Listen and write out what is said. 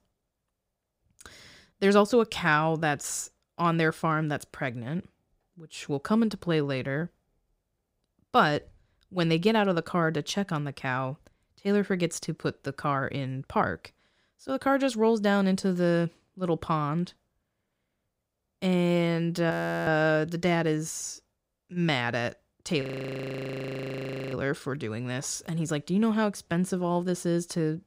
There's also a cow that's on their farm that's pregnant, which will come into play later. But when they get out of the car to check on the cow, taylor forgets to put the car in park so the car just rolls down into the little pond and uh, the dad is mad at taylor for doing this and he's like do you know how expensive all this is to